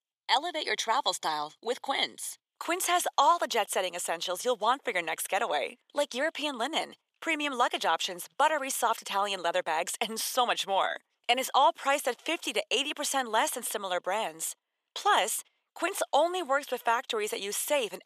elevate your travel style with quince quince has all the jet setting essentials you'll want for your next getaway like european linen premium luggage options buttery soft italian leather bags and so much more and is all priced at 50 to 80 percent less than similar brands plus quince only works with factories that use safe and